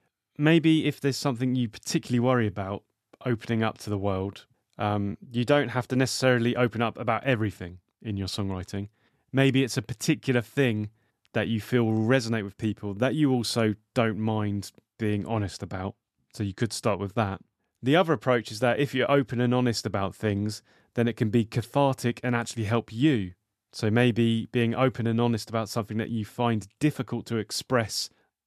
maybe if there's something you particularly worry about opening up to the world um, you don't have to necessarily open up about everything in your songwriting maybe it's a particular thing that you feel resonate with people that you also don't mind being honest about so you could start with that the other approach is that if you're open and honest about things then it can be cathartic and actually help you so maybe being open and honest about something that you find difficult to express